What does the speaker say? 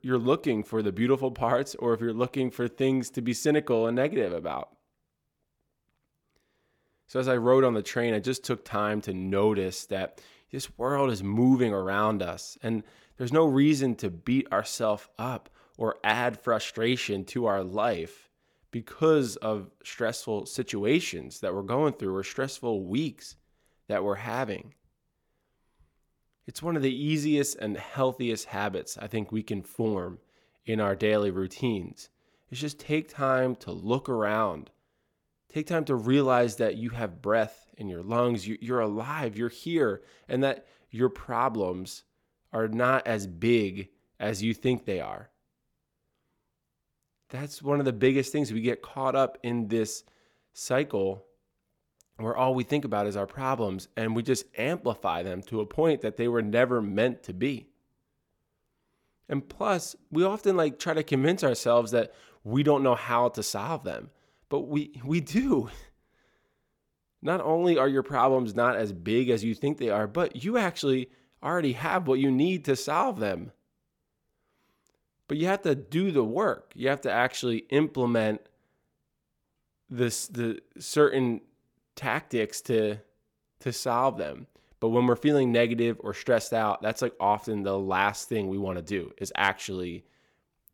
you're looking for the beautiful parts or if you're looking for things to be cynical and negative about so as i rode on the train i just took time to notice that this world is moving around us and there's no reason to beat ourselves up or add frustration to our life because of stressful situations that we're going through or stressful weeks that we're having. It's one of the easiest and healthiest habits I think we can form in our daily routines. It's just take time to look around, take time to realize that you have breath in your lungs, you're alive, you're here, and that your problems are not as big as you think they are. That's one of the biggest things we get caught up in this cycle where all we think about is our problems and we just amplify them to a point that they were never meant to be. And plus, we often like try to convince ourselves that we don't know how to solve them, but we we do. Not only are your problems not as big as you think they are, but you actually already have what you need to solve them. But you have to do the work. You have to actually implement this the certain tactics to, to solve them. But when we're feeling negative or stressed out, that's like often the last thing we want to do is actually